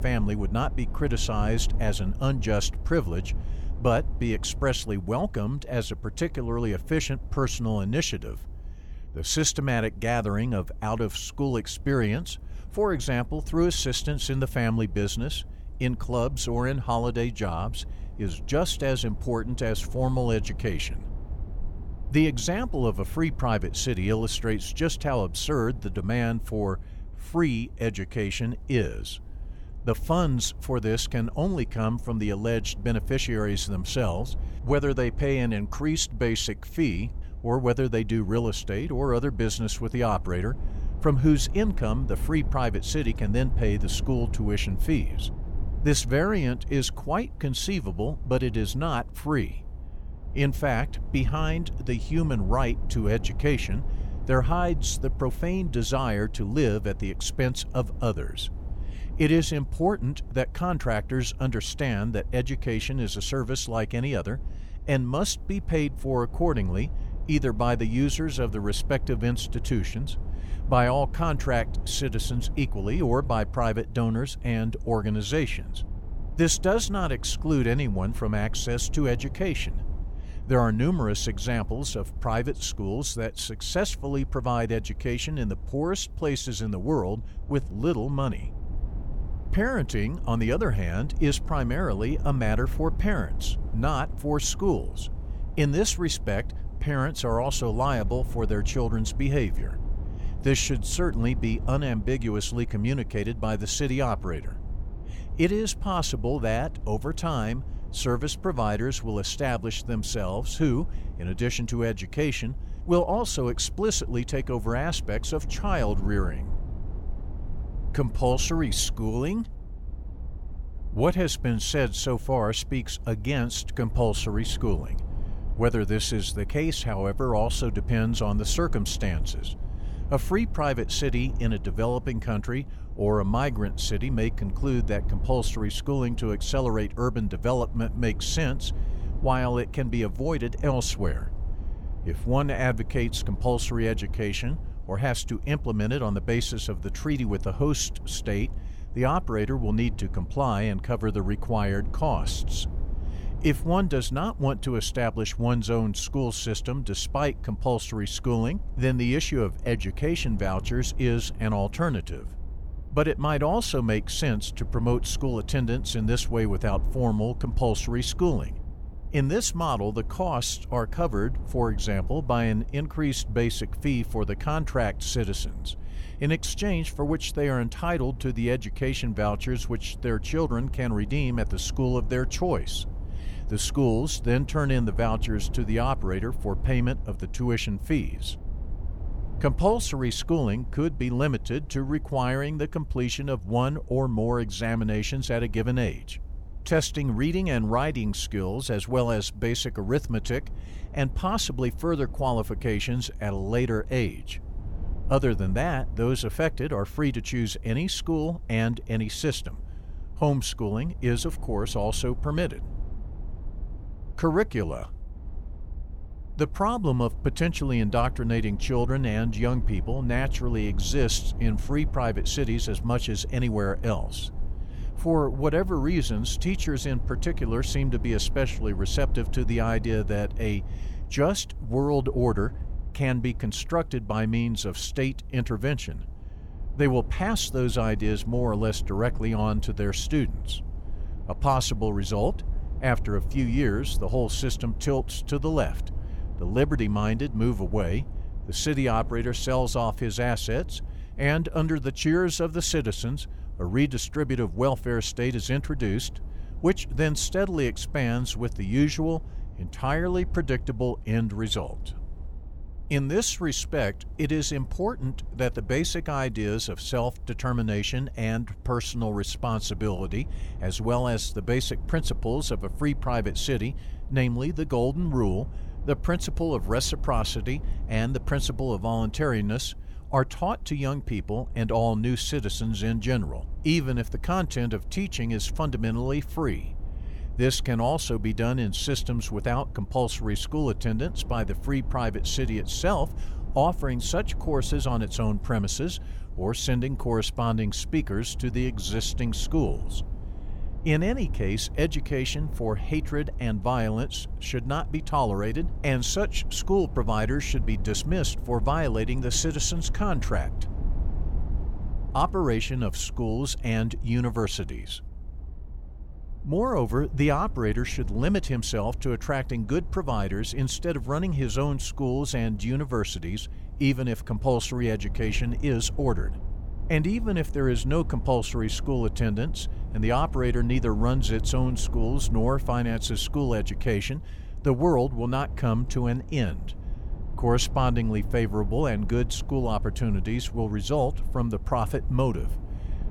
would not be criticized as an unjust privilege, but be expressly welcomed as a particularly efficient personal initiative. The systematic gathering of out-of-school experience, for example through assistance in the family business, in clubs or in holiday jobs, is just as important as formal education. The example of a free private city illustrates just how absurd the demand for free education is. The funds for this can only come from the alleged beneficiaries themselves, whether they pay an increased basic fee or whether they do real estate or other business with the operator, from whose income the free private city can then pay the school tuition fees. This variant is quite conceivable, but it is not free. In fact, behind the human right to education there hides the profane desire to live at the expense of others. It is important that contractors understand that education is a service like any other, and must be paid for accordingly either by the users of the respective institutions, by all contract citizens equally, or by private donors and organizations. This does not exclude anyone from access to education. There are numerous examples of private schools that successfully provide education in the poorest places in the world with little money. Parenting, on the other hand, is primarily a matter for parents, not for schools. In this respect, parents are also liable for their children's behavior. This should certainly be unambiguously communicated by the city operator. It is possible that, over time, Service providers will establish themselves who, in addition to education, will also explicitly take over aspects of child rearing. Compulsory schooling. What has been said so far speaks against compulsory schooling. Whether this is the case, however, also depends on the circumstances. A free private city in a developing country or a migrant city may conclude that compulsory schooling to accelerate urban development makes sense, while it can be avoided elsewhere. If one advocates compulsory education or has to implement it on the basis of the treaty with the host state, the operator will need to comply and cover the required costs. If one does not want to establish one's own school system despite compulsory schooling, then the issue of education vouchers is an alternative. But it might also make sense to promote school attendance in this way without formal compulsory schooling. In this model the costs are covered, for example, by an increased basic fee for the contract citizens, in exchange for which they are entitled to the education vouchers which their children can redeem at the school of their choice. The schools then turn in the vouchers to the operator for payment of the tuition fees. Compulsory schooling could be limited to requiring the completion of one or more examinations at a given age, testing reading and writing skills as well as basic arithmetic and possibly further qualifications at a later age. Other than that, those affected are free to choose any school and any system. Homeschooling is of course also permitted. Curricula. The problem of potentially indoctrinating children and young people naturally exists in free private cities as much as anywhere else. For whatever reasons, teachers in particular seem to be especially receptive to the idea that a just world order can be constructed by means of state intervention. They will pass those ideas more or less directly on to their students. A possible result. After a few years the whole system tilts to the left, the liberty minded move away, the city operator sells off his assets, and, under the cheers of the citizens, a redistributive welfare state is introduced, which then steadily expands with the usual, entirely predictable end result. In this respect, it is important that the basic ideas of self determination and personal responsibility, as well as the basic principles of a free private city, namely the Golden Rule, the principle of reciprocity, and the principle of voluntariness, are taught to young people and all new citizens in general, even if the content of teaching is fundamentally free. This can also be done in systems without compulsory school attendance by the free private city itself, offering such courses on its own premises, or sending corresponding speakers to the existing schools. In any case, education for hatred and violence should not be tolerated, and such school providers should be dismissed for violating the citizen's contract. Operation of Schools and Universities Moreover, the operator should limit himself to attracting good providers instead of running his own schools and universities, even if compulsory education is ordered. And even if there is no compulsory school attendance, and the operator neither runs its own schools nor finances school education, the world will not come to an end. Correspondingly favorable and good school opportunities will result from the profit motive.